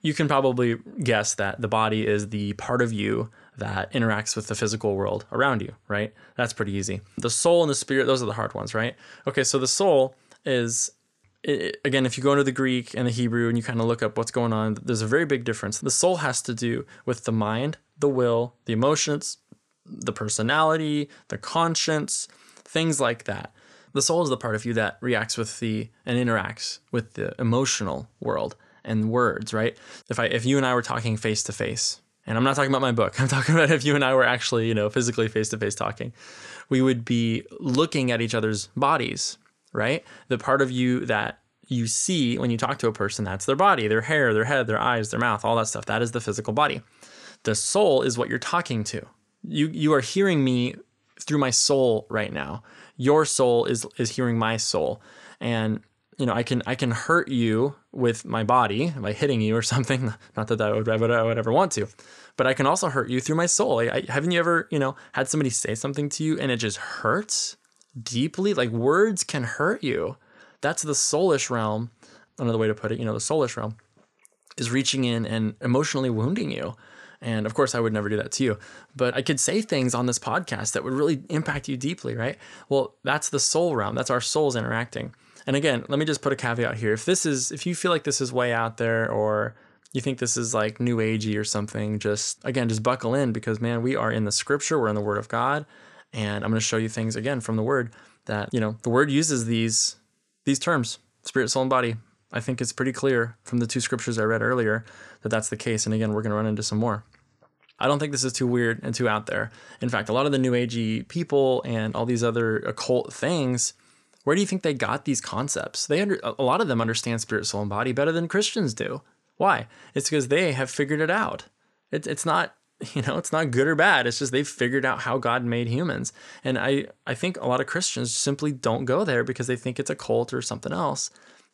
You can probably guess that the body is the part of you that interacts with the physical world around you, right? That's pretty easy. The soul and the spirit, those are the hard ones, right? Okay, so the soul is it, again if you go into the greek and the hebrew and you kind of look up what's going on there's a very big difference the soul has to do with the mind the will the emotions the personality the conscience things like that the soul is the part of you that reacts with the and interacts with the emotional world and words right if i if you and i were talking face to face and i'm not talking about my book i'm talking about if you and i were actually you know physically face to face talking we would be looking at each other's bodies right the part of you that you see when you talk to a person that's their body their hair their head their eyes their mouth all that stuff that is the physical body the soul is what you're talking to you, you are hearing me through my soul right now your soul is, is hearing my soul and you know i can i can hurt you with my body by hitting you or something not that, that would, i would ever want to but i can also hurt you through my soul I, I, haven't you ever you know had somebody say something to you and it just hurts Deeply, like words can hurt you. That's the soulish realm. Another way to put it, you know, the soulish realm is reaching in and emotionally wounding you. And of course, I would never do that to you, but I could say things on this podcast that would really impact you deeply, right? Well, that's the soul realm. That's our souls interacting. And again, let me just put a caveat here. If this is, if you feel like this is way out there or you think this is like new agey or something, just again, just buckle in because man, we are in the scripture, we're in the word of God. And I'm going to show you things again from the word that you know the word uses these these terms spirit, soul and body. I think it's pretty clear from the two scriptures I read earlier that that's the case and again we're going to run into some more I don't think this is too weird and too out there in fact, a lot of the New Agey people and all these other occult things, where do you think they got these concepts they under a lot of them understand spirit soul and body better than Christians do why It's because they have figured it out it, it's not. You know, it's not good or bad. It's just they've figured out how God made humans. And I I think a lot of Christians simply don't go there because they think it's a cult or something else.